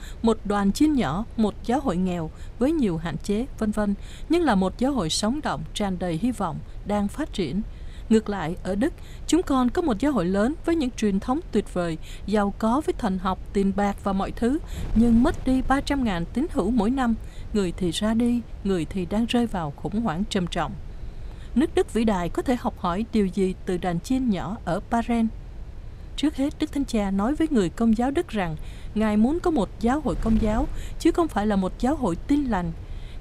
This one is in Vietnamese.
một đoàn chiên nhỏ, một giáo hội nghèo với nhiều hạn chế vân vân, nhưng là một giáo hội sống động tràn đầy hy vọng đang phát triển. Ngược lại, ở Đức, chúng con có một giáo hội lớn với những truyền thống tuyệt vời, giàu có với thành học, tiền bạc và mọi thứ, nhưng mất đi 300.000 tín hữu mỗi năm, người thì ra đi, người thì đang rơi vào khủng hoảng trầm trọng. Nước Đức vĩ đại có thể học hỏi điều gì từ đàn chiên nhỏ ở Paren? Trước hết, Đức thánh Cha nói với người công giáo Đức rằng, Ngài muốn có một giáo hội công giáo, chứ không phải là một giáo hội tin lành,